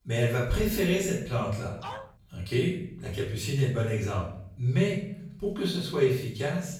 mais elle va préférer cette plante-là. OK? La capucine est le bon exemple. Mais pour que ce soit efficace,